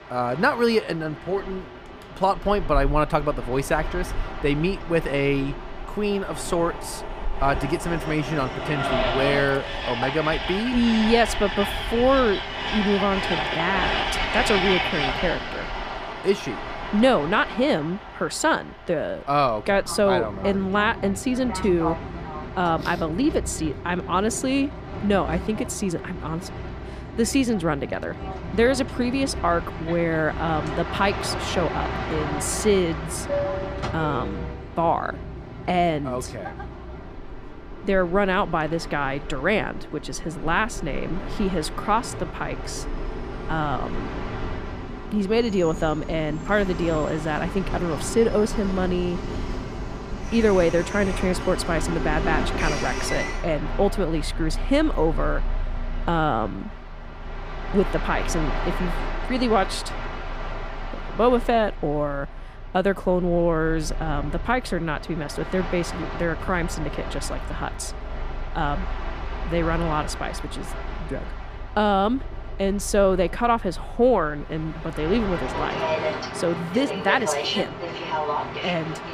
uh, really an important plot point—but I want to talk about the voice actress. They meet with a queen of sorts uh, to get some information on potentially where Omega might be. Yes, but before you move on to that, that's a reoccurring character. Is she? No, not him. Her son. The oh, okay. Guy, so I don't in lat in season two. Um, i believe it's se- i'm honestly no i think it's season i'm honest the seasons run together there is a previous arc where um, the pikes show up in sid's um, bar and okay they're run out by this guy durand which is his last name he has crossed the pikes um, he's made a deal with them and part of the deal is that i think i don't know if sid owes him money Either way, they're trying to transport spice, and the Bad Batch kind of wrecks it and ultimately screws him over um, with the Pikes. And if you've really watched Boba Fett or other Clone Wars, um, the Pikes are not to be messed with. They're basically they're a crime syndicate just like the Huts. They run a lot of spice, which is drug. Um, And so they cut off his horn, and but they leave him with his life. So this that is him, and.